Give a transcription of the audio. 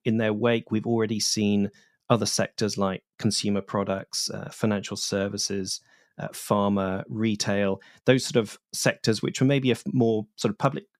in their wake we've already seen other sectors like consumer products, uh, financial services, uh, pharma, retail, those sort of sectors which were maybe a more sort of public